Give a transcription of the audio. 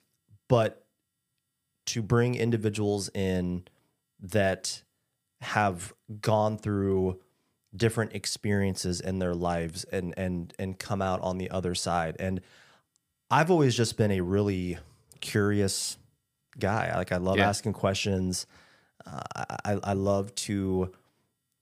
but to bring individuals in that have gone through different experiences in their lives and and and come out on the other side and. I've always just been a really curious guy. Like I love yeah. asking questions. Uh, I I love to